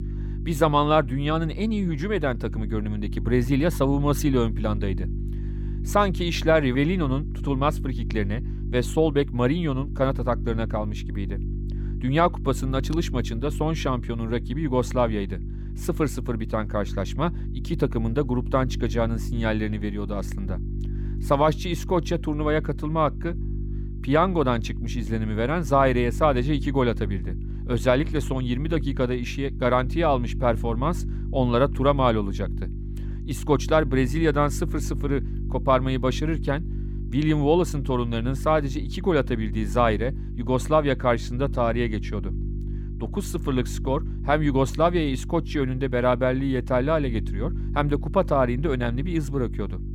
Bir zamanlar dünyanın en iyi hücum eden takımı görünümündeki Brezilya savunmasıyla ön plandaydı. Sanki işler Rivelino'nun tutulmaz frikiklerine ve Solbeck Marinho'nun kanat ataklarına kalmış gibiydi. Dünya Kupası'nın açılış maçında son şampiyonun rakibi Yugoslavya'ydı. 0-0 biten karşılaşma iki takımın da gruptan çıkacağının sinyallerini veriyordu aslında. Savaşçı İskoçya turnuvaya katılma hakkı piyangodan çıkmış izlenimi veren Zaire'ye sadece iki gol atabildi. Özellikle son 20 dakikada işi garantiye almış performans onlara tura mal olacaktı. İskoçlar Brezilya'dan 0-0'ı koparmayı başarırken William Wallace'ın torunlarının sadece 2 gol atabildiği Zaire, Yugoslavya karşısında tarihe geçiyordu. 9-0'lık skor hem Yugoslavya'yı İskoçya önünde beraberliği yeterli hale getiriyor hem de kupa tarihinde önemli bir iz bırakıyordu.